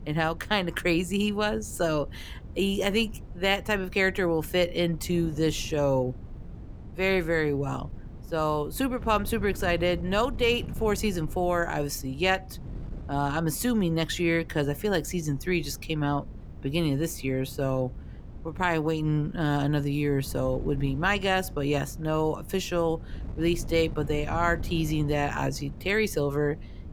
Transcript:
and how kind of crazy he was. So I think that type of character will fit into this show very, very well. So super pumped, super excited. No date for season four, obviously, yet. Uh, I'm assuming next year because I feel like season three just came out beginning of this year. So. We're probably waiting uh, another year or so. Would be my guess, but yes, no official release date. But they are teasing that Ozzy Terry Silver